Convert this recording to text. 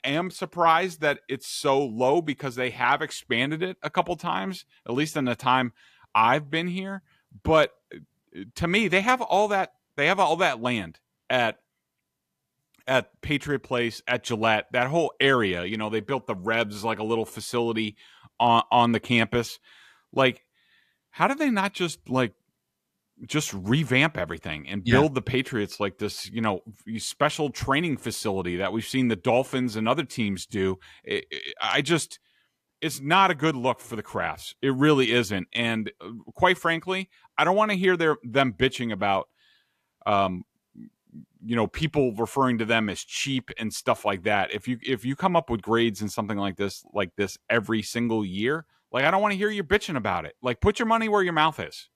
am surprised that it's so low because they have expanded it a couple times, at least in the time I've been here. But to me, they have all that. They have all that land at at Patriot Place at Gillette. That whole area, you know, they built the Rebs like a little facility on on the campus, like how do they not just like just revamp everything and build yeah. the patriots like this you know special training facility that we've seen the dolphins and other teams do it, it, i just it's not a good look for the crafts it really isn't and quite frankly i don't want to hear their them bitching about um you know people referring to them as cheap and stuff like that if you if you come up with grades in something like this like this every single year like I don't want to hear you bitching about it. Like, put your money where your mouth is.